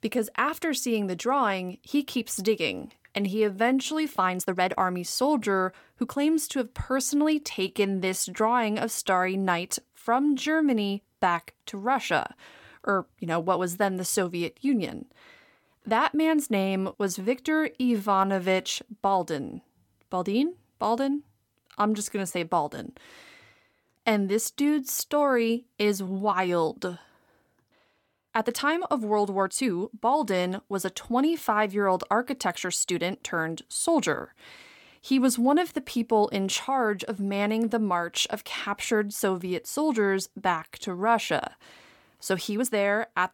because after seeing the drawing, he keeps digging. And he eventually finds the Red Army soldier who claims to have personally taken this drawing of Starry Night from Germany back to Russia, or, you know, what was then the Soviet Union. That man's name was Viktor Ivanovich Baldin. Baldin? Baldin? I'm just gonna say Baldin. And this dude's story is wild. At the time of World War II, Balden was a 25-year-old architecture student turned soldier. He was one of the people in charge of manning the march of captured Soviet soldiers back to Russia. So he was there at